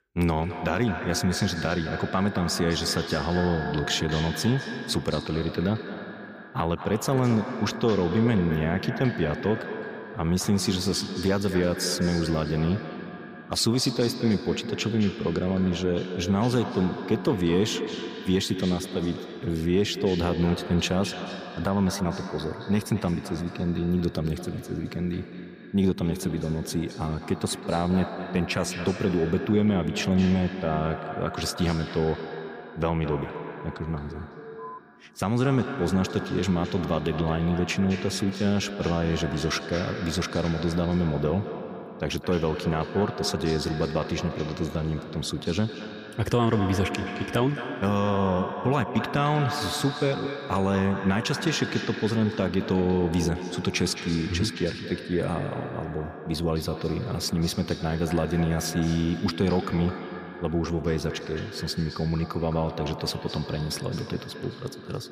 No, darí, ja si myslím, že darí. Ako pamätám si aj, že sa ťahalo dlhšie do noci, superatolery teda. Ale predsa len už to robíme nejaký ten piatok a myslím si, že sa viac a viac sme zladení. A súvisí to aj s tými počítačovými programami, že, že naozaj to, keď to vieš, vieš si to nastaviť, vieš to odhadnúť ten čas a dávame si na to pozor. Nechcem tam byť cez víkendy, nikto tam nechce byť cez víkendy, nikto tam nechce byť do noci a keď to správne ten čas dopredu obetujeme a vyčleníme, tak akože stíhame to veľmi dobre. Akože naozaj. Samozrejme, poznáš to tiež, má to dva deadliny väčšinou tá súťaž. Prvá je, že výzoškár, výzoškárom odozdávame model, takže to je veľký nápor, to sa deje zhruba dva týždne pred odozdaním potom súťaže. A kto vám robí výzačky? PicTown? Podľa uh, aj PicTown, sú super, ale najčastejšie, keď to pozriem, tak je to Vize. Sú to českí hmm. architekti a, alebo vizualizátori a s nimi sme tak najviac zladení asi už to je rokmi lebo už vo začke som s nimi komunikoval, takže to sa so potom preneslo aj do tejto spolupráce teraz.